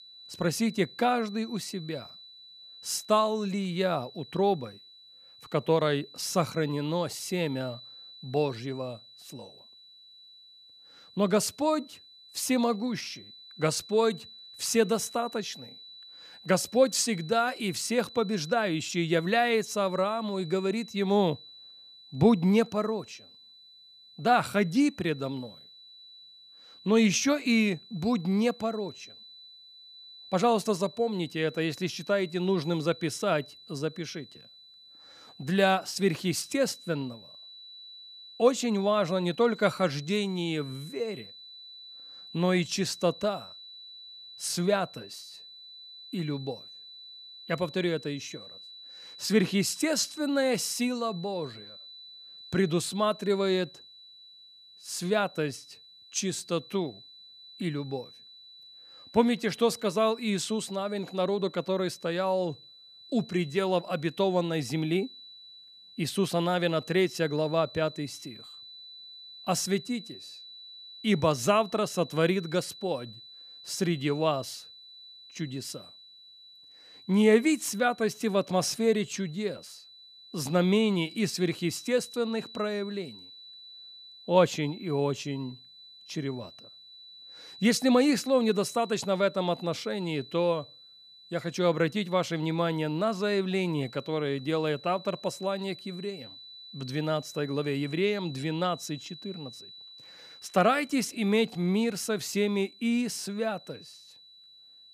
Спросите каждый у себя, стал ли я утробой, в которой сохранено семя Божьего Слова. Но Господь всемогущий, Господь вседостаточный. Господь всегда и всех побеждающий является Аврааму и говорит ему, будь непорочен. Да, ходи предо мной, но еще и будь непорочен. Пожалуйста, запомните это, если считаете нужным записать, запишите. Для сверхъестественного очень важно не только хождение в вере, но и чистота, святость и любовь. Я повторю это еще раз. Сверхъестественная сила Божия предусматривает святость, чистоту и любовь. Помните, что сказал Иисус Навин к народу, который стоял у пределов обетованной земли? Иисуса Навина, 3 глава, 5 стих. «Осветитесь, ибо завтра сотворит Господь среди вас чудеса» не явить святости в атмосфере чудес, знамений и сверхъестественных проявлений очень и очень чревато. Если моих слов недостаточно в этом отношении, то я хочу обратить ваше внимание на заявление, которое делает автор послания к евреям в 12 главе. Евреям 12.14. Старайтесь иметь мир со всеми и святость